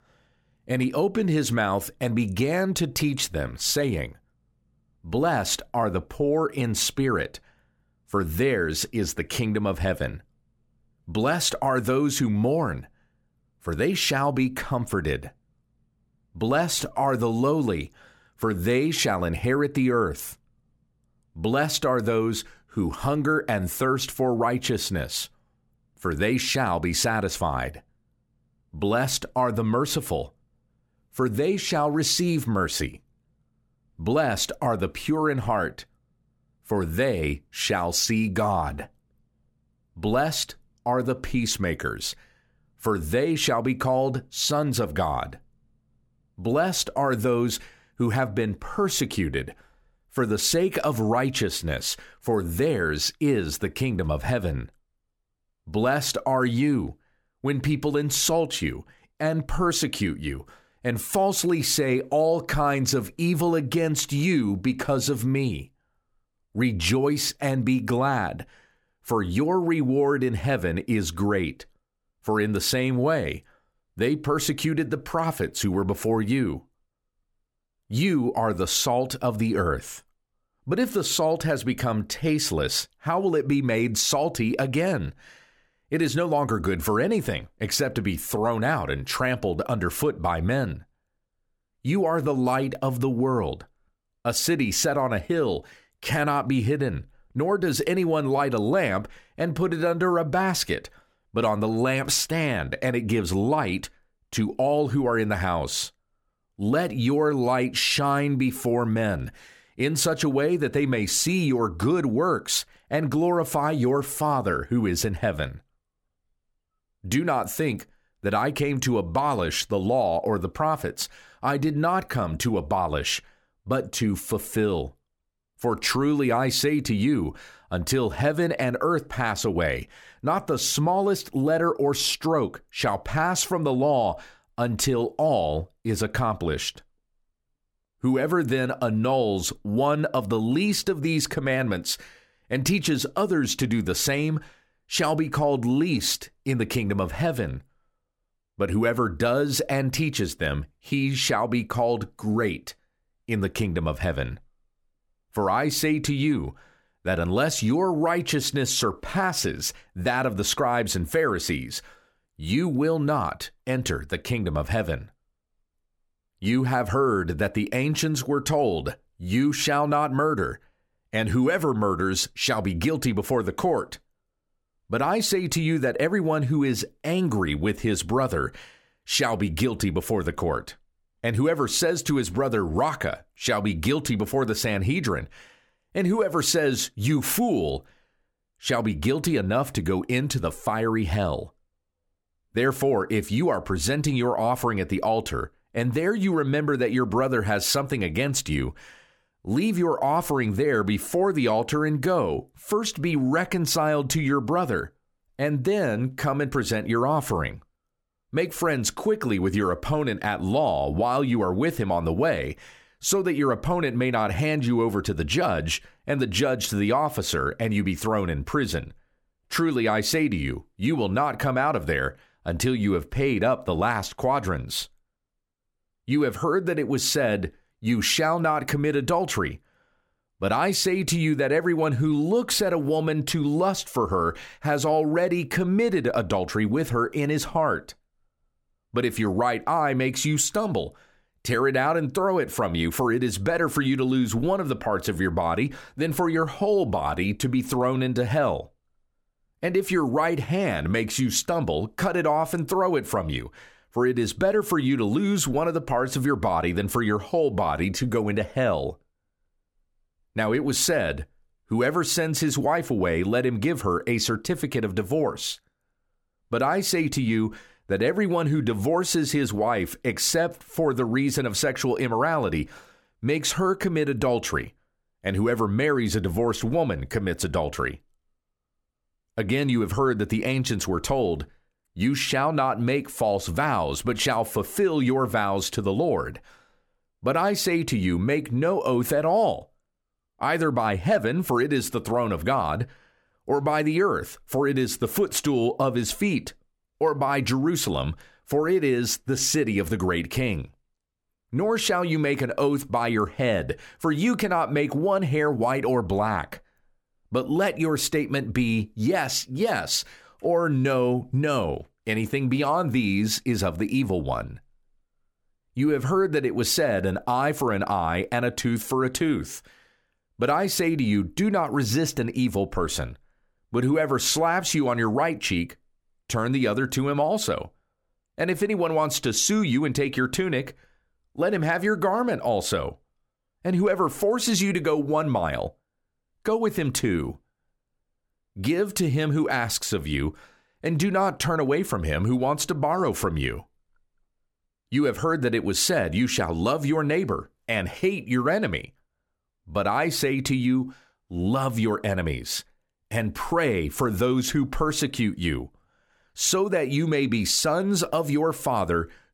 and he opened his mouth and began to teach them, saying, Blessed are the poor in spirit, for theirs is the kingdom of heaven. Blessed are those who mourn, for they shall be comforted. Blessed are the lowly, for they shall inherit the earth. Blessed are those who hunger and thirst for righteousness, for they shall be satisfied. Blessed are the merciful, for they shall receive mercy. Blessed are the pure in heart, for they shall see God. Blessed are the peacemakers, for they shall be called sons of God. Blessed are those who have been persecuted for the sake of righteousness, for theirs is the kingdom of heaven. Blessed are you when people insult you and persecute you and falsely say all kinds of evil against you because of me. Rejoice and be glad, for your reward in heaven is great. For in the same way they persecuted the prophets who were before you. You are the salt of the earth. But if the salt has become tasteless, how will it be made salty again? It is no longer good for anything except to be thrown out and trampled underfoot by men. You are the light of the world. A city set on a hill cannot be hidden, nor does anyone light a lamp and put it under a basket, but on the lampstand, and it gives light to all who are in the house. Let your light shine before men, in such a way that they may see your good works and glorify your Father who is in heaven. Do not think that I came to abolish the law or the prophets. I did not come to abolish, but to fulfill. For truly I say to you, until heaven and earth pass away, not the smallest letter or stroke shall pass from the law. Until all is accomplished. Whoever then annuls one of the least of these commandments and teaches others to do the same shall be called least in the kingdom of heaven. But whoever does and teaches them, he shall be called great in the kingdom of heaven. For I say to you that unless your righteousness surpasses that of the scribes and Pharisees, you will not enter the kingdom of heaven. You have heard that the ancients were told, You shall not murder, and whoever murders shall be guilty before the court. But I say to you that everyone who is angry with his brother shall be guilty before the court. And whoever says to his brother, Raka, shall be guilty before the Sanhedrin. And whoever says, You fool, shall be guilty enough to go into the fiery hell. Therefore, if you are presenting your offering at the altar, and there you remember that your brother has something against you, leave your offering there before the altar and go. First be reconciled to your brother, and then come and present your offering. Make friends quickly with your opponent at law while you are with him on the way, so that your opponent may not hand you over to the judge, and the judge to the officer, and you be thrown in prison. Truly I say to you, you will not come out of there. Until you have paid up the last quadrants. You have heard that it was said, You shall not commit adultery. But I say to you that everyone who looks at a woman to lust for her has already committed adultery with her in his heart. But if your right eye makes you stumble, tear it out and throw it from you, for it is better for you to lose one of the parts of your body than for your whole body to be thrown into hell. And if your right hand makes you stumble, cut it off and throw it from you, for it is better for you to lose one of the parts of your body than for your whole body to go into hell. Now it was said, Whoever sends his wife away, let him give her a certificate of divorce. But I say to you that everyone who divorces his wife, except for the reason of sexual immorality, makes her commit adultery, and whoever marries a divorced woman commits adultery. Again, you have heard that the ancients were told, You shall not make false vows, but shall fulfill your vows to the Lord. But I say to you, make no oath at all, either by heaven, for it is the throne of God, or by the earth, for it is the footstool of his feet, or by Jerusalem, for it is the city of the great king. Nor shall you make an oath by your head, for you cannot make one hair white or black. But let your statement be yes, yes, or no, no. Anything beyond these is of the evil one. You have heard that it was said, an eye for an eye and a tooth for a tooth. But I say to you, do not resist an evil person, but whoever slaps you on your right cheek, turn the other to him also. And if anyone wants to sue you and take your tunic, let him have your garment also. And whoever forces you to go one mile, Go with him too. Give to him who asks of you, and do not turn away from him who wants to borrow from you. You have heard that it was said, You shall love your neighbor and hate your enemy. But I say to you, Love your enemies and pray for those who persecute you, so that you may be sons of your Father